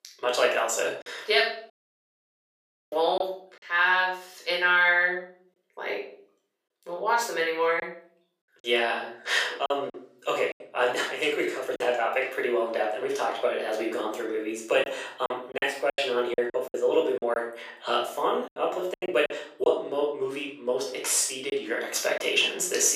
much like elsa yep won't have in our like won't we'll watch them anymore yeah um okay I, I think we covered that topic pretty well in depth and we've talked about it as we've gone through movies but um next question on here hopefully is a little bit more uh fun uplifting but what mo- movie most exceeded your expectations this